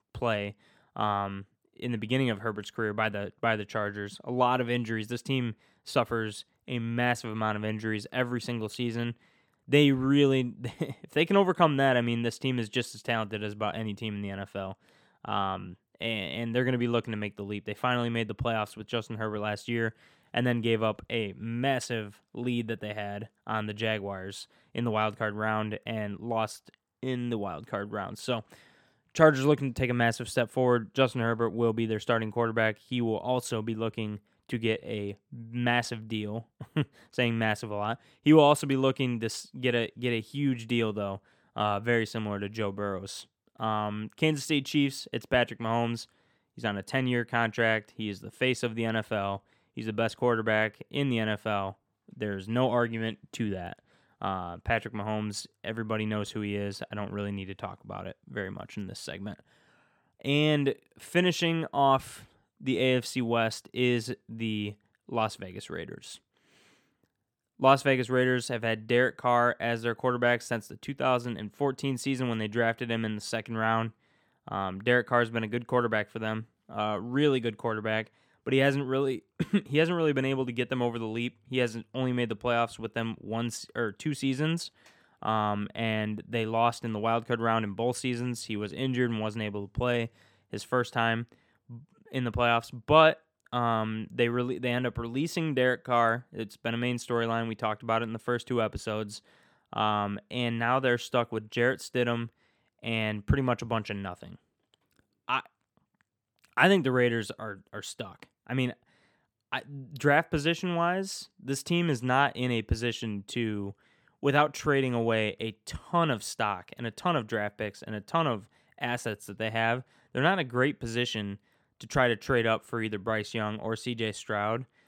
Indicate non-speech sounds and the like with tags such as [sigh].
play um, in the beginning of Herbert's career by the by the Chargers. A lot of injuries. This team suffers a massive amount of injuries every single season. They really, if they can overcome that, I mean, this team is just as talented as about any team in the NFL, um, and they're going to be looking to make the leap. They finally made the playoffs with Justin Herbert last year, and then gave up a massive lead that they had on the Jaguars in the wild card round and lost in the wild card round. So, Chargers are looking to take a massive step forward. Justin Herbert will be their starting quarterback. He will also be looking. To get a massive deal, [laughs] saying massive a lot, he will also be looking to get a get a huge deal though, uh, very similar to Joe Burrow's um, Kansas State Chiefs. It's Patrick Mahomes. He's on a ten year contract. He is the face of the NFL. He's the best quarterback in the NFL. There's no argument to that. Uh, Patrick Mahomes. Everybody knows who he is. I don't really need to talk about it very much in this segment. And finishing off. The AFC West is the Las Vegas Raiders. Las Vegas Raiders have had Derek Carr as their quarterback since the 2014 season when they drafted him in the second round. Um, Derek Carr has been a good quarterback for them, a uh, really good quarterback, but he hasn't really [coughs] he hasn't really been able to get them over the leap. He hasn't only made the playoffs with them once se- or two seasons, um, and they lost in the wild card round in both seasons. He was injured and wasn't able to play his first time in the playoffs, but um they really they end up releasing Derek Carr. It's been a main storyline. We talked about it in the first two episodes. Um, and now they're stuck with Jarrett Stidham and pretty much a bunch of nothing. I I think the Raiders are are stuck. I mean I draft position wise, this team is not in a position to without trading away a ton of stock and a ton of draft picks and a ton of assets that they have, they're not in a great position to try to trade up for either Bryce Young or CJ Stroud,